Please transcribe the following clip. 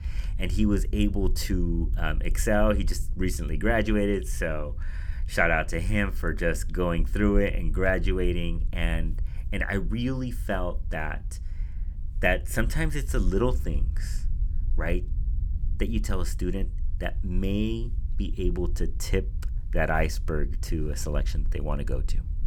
And he was able to um, excel. He just recently graduated. So, shout out to him for just going through it and graduating and and I really felt that that sometimes it's the little things right that you tell a student that may be able to tip that iceberg to a selection that they want to go to